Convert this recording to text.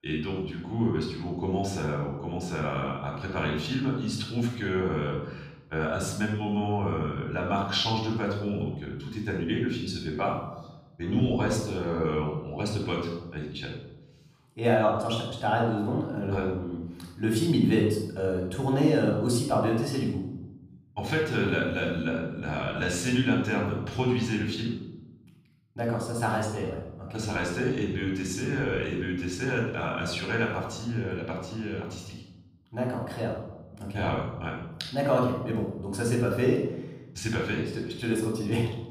et donc, du coup, bah, si tu veux, on commence, à, on commence à, à préparer le film. Il se trouve que, euh, à ce même moment, euh, la marque change de patron, donc euh, tout est annulé, le film ne se fait pas. Mais mmh. nous, on reste, euh, on, on reste pote avec Michel. Et alors, attends, je t'arrête deux secondes. Euh, le, ouais. le film, il devait être euh, tourné euh, aussi par BETC, du coup En fait, la, la, la, la, la cellule interne produisait le film. D'accord, ça, ça restait, ouais. Okay. Ça, ça restait. Et BETC, mm-hmm. et B-E-T-C a, a assuré la partie, euh, la partie artistique. D'accord, créer. Okay. Ah, ouais, ouais. D'accord, ok. Mais bon, donc ça, c'est pas fait. Ça, c'est pas fait. Je te, je te laisse continuer.